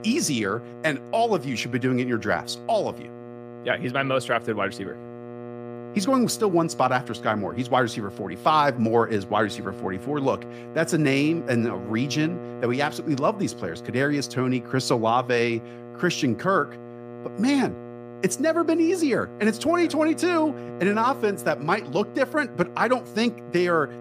easier, and all of you should be doing it in your drafts. All of you. Yeah, he's my most drafted wide receiver. He's going with still one spot after Sky Moore. He's wide receiver 45. Moore is wide receiver 44. Look, that's a name and a region that we absolutely love these players Kadarius, Tony, Chris Olave, Christian Kirk. But man, it's never been easier. And it's 2022 and in an offense that might look different, but I don't think they are.